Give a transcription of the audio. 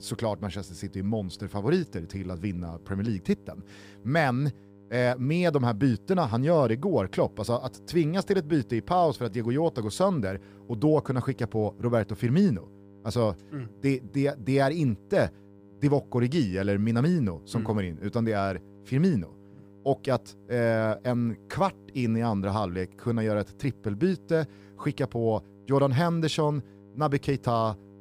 såklart Manchester City är monsterfavoriter till att vinna Premier League-titeln. Men eh, med de här byterna han gör igår, Klopp, alltså att tvingas till ett byte i paus för att Diego Jota går sönder och då kunna skicka på Roberto Firmino. Alltså mm. det, det, det är inte Divocco Regi eller Minamino som mm. kommer in, utan det är Firmino. Och att eh, en kvart in i andra halvlek kunna göra ett trippelbyte, skicka på Jordan Henderson, Naby Keita